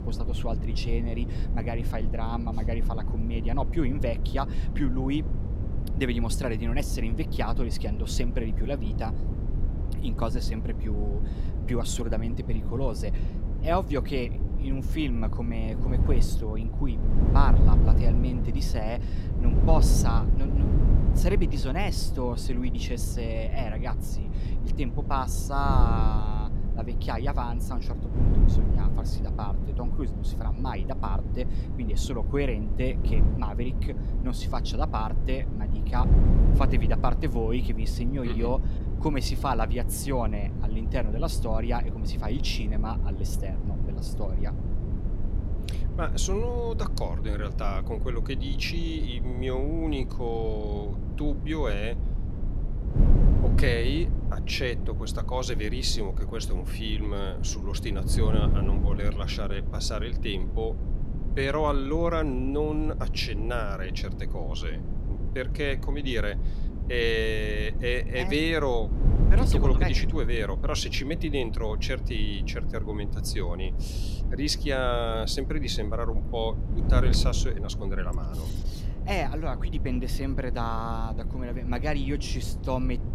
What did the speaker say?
su altri generi. Magari fa il dramma, magari fa la commedia. No, più invecchia, più lui deve dimostrare di non essere invecchiato rischiando sempre di più la vita in cose sempre più, più assurdamente pericolose. È ovvio che in un film come, come questo, in cui. Parla platealmente di sé. Non possa. Non, non, sarebbe disonesto se lui dicesse: Eh, ragazzi, il tempo passa, la vecchiaia avanza. A un certo punto bisogna farsi da parte. Tom Cruise non si farà mai da parte. Quindi, è solo coerente che Maverick non si faccia da parte, ma dica fatevi da parte voi che vi insegno io come si fa l'aviazione all'interno della storia e come si fa il cinema all'esterno della storia. Ma sono d'accordo in realtà con quello che dici. Il mio unico dubbio è: ok, accetto questa cosa, è verissimo che questo è un film sull'ostinazione a non voler lasciare passare il tempo, però allora non accennare certe cose. Perché, come dire, è, è, è eh. vero. Però Tutto quello che me... dici tu è vero, però se ci metti dentro certi, certe argomentazioni rischia sempre di sembrare un po' buttare il sasso e nascondere la mano. Eh, allora, qui dipende sempre da, da come... La... Magari io ci sto